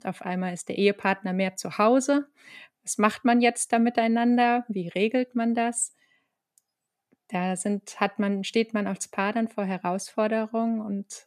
Auf einmal ist der Ehepartner mehr zu Hause. Was macht man jetzt da miteinander? Wie regelt man das? Da sind, hat man, steht man als Paar dann vor Herausforderungen und